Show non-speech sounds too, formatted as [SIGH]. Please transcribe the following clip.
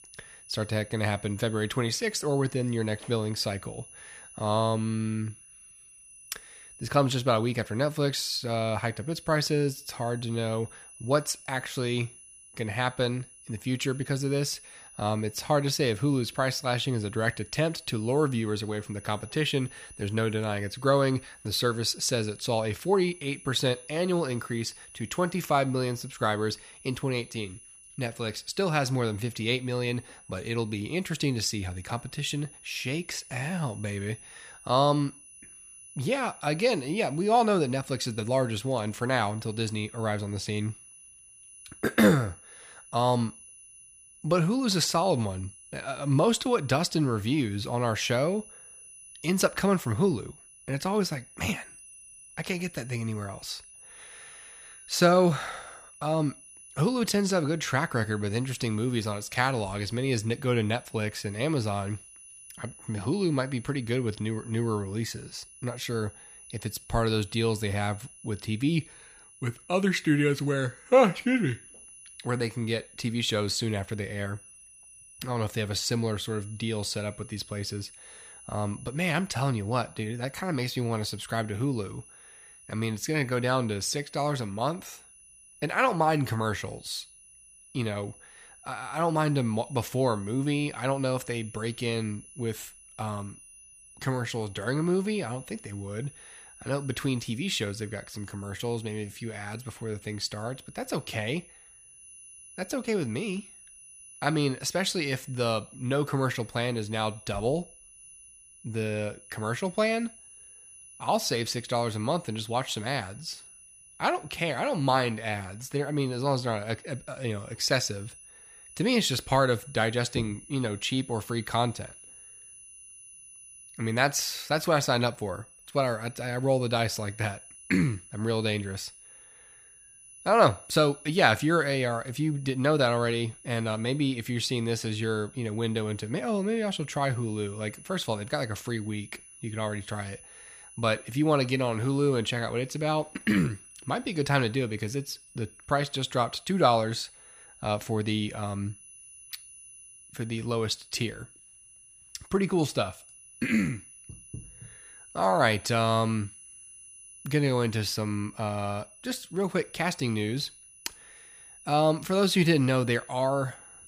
Start to gonna happen February 26th or within your next billing cycle. Um, this comes just about a week after Netflix uh, hiked up its prices. It's hard to know what's actually going to happen. In the future, because of this, um, it's hard to say if Hulu's price slashing is a direct attempt to lure viewers away from the competition. There's no denying it's growing. The service says it saw a 48 percent annual increase to 25 million subscribers in 2018. Netflix still has more than 58 million, but it'll be interesting to see how the competition shakes out, baby. Um, yeah, again, yeah, we all know that Netflix is the largest one for now until Disney arrives on the scene. [CLEARS THROAT] um. But Hulu's a solid one. Uh, most of what Dustin reviews on our show ends up coming from Hulu. And it's always like, man, I can't get that thing anywhere else. So, um, Hulu tends to have a good track record with interesting movies on its catalog. As many as go to Netflix and Amazon, I mean, Hulu might be pretty good with newer, newer releases. I'm not sure if it's part of those deals they have with TV, with other studios where, oh, excuse me. Where they can get TV shows soon after they air. I don't know if they have a similar sort of deal set up with these places. Um, but man, I'm telling you what, dude, that kind of makes me want to subscribe to Hulu. I mean, it's going to go down to $6 a month. And I don't mind commercials. You know, I don't mind them before a movie. I don't know if they break in with um, commercials during a movie. I don't think they would. I know between TV shows, they've got some commercials, maybe a few ads before the thing starts, but that's okay that's okay with me i mean especially if the no commercial plan is now double the commercial plan i'll save six dollars a month and just watch some ads i don't care i don't mind ads they i mean as long as they're not you know excessive to me it's just part of digesting you know cheap or free content i mean that's that's what i signed up for it's what i, I, I roll the dice like that [CLEARS THROAT] i'm real dangerous i don't know so yeah if you're a r if you didn't know that already and uh maybe if you're seeing this as your you know window into oh, maybe i should try hulu like first of all they've got like a free week you can already try it but if you want to get on hulu and check out what it's about [CLEARS THROAT] might be a good time to do it because it's the price just dropped two dollars uh, for the um for the lowest tier pretty cool stuff [CLEARS THROAT] all right um I'm gonna go into some uh, just real quick casting news. Um, for those who didn't know, there are